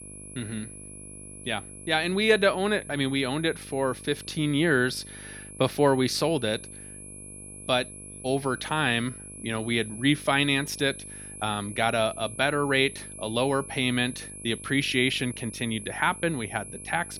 Mm-hmm. Yeah, yeah, and we had to own it. I mean, we owned it for fifteen years before we sold it. But over time, you know, we had refinanced it, um, got a, a better rate, a lower payment. The appreciation continued to happen. We had the tax